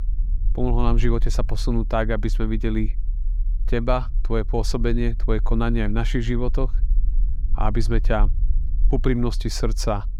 pomohlo nám v živote sa posunúť tak, aby sme videli Teba, Tvoje pôsobenie, Tvoje konanie aj v našich životoch a aby sme ťa v úprimnosti srdca